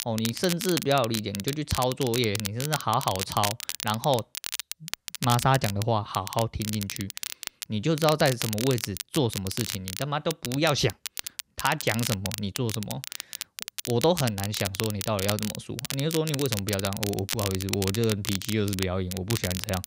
哦，你甚至不要理解，你就去抄作业，你甚至好好抄，然后玛莎讲的话好好听进去，你就知道在什么位置做什么事情，你他妈都不要想，他讲什么你做什么。我都很难想说你到底要怎么说，你就说你为什么不要这样？我我不好意思，我这个脾气就是不要赢，我不喜欢这样